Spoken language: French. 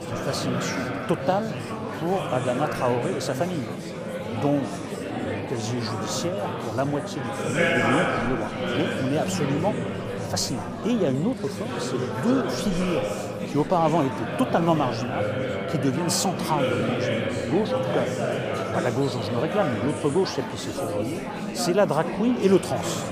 une fascination totale pour Adama Traoré et sa famille, dont le casier judiciaire, pour la moitié de la famille, est long comme le bras. Mais on est absolument fasciné. Et il y a une autre forme c'est deux figures qui auparavant étaient totalement marginales, qui deviennent centrales dans l'imaginaire de gauche, en tout cas, pas la gauche dont je me réclame, mais l'autre gauche, celle qui s'est fourvoyée, c'est la drag queen et le trans.